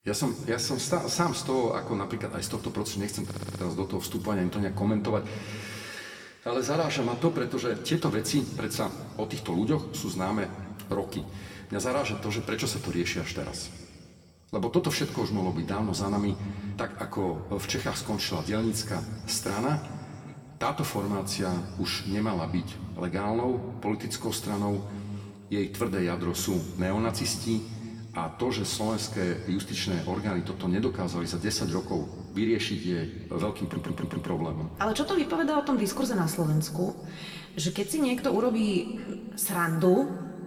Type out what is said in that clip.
Ja som, ja som stá, sám z toho, ako napríklad aj z tohto procesu, nechcem teraz do toho vstúpať ani to nejak komentovať, ale zaráža ma to, pretože tieto veci predsa o týchto ľuďoch sú známe roky. Mňa zaráža to, že prečo sa to riešia až teraz. Lebo toto všetko už mohlo byť dávno za nami, tak ako v Čechách skončila dielnická strana, táto formácia už nemala byť legálnou politickou stranou, jej tvrdé jadro sú neonacisti a to, že slovenské justičné orgány toto nedokázali za 10 rokov vyriešiť, je veľkým problémom. Ale čo to vypoveda o tom diskurze na Slovensku, že keď si niekto urobí srandu,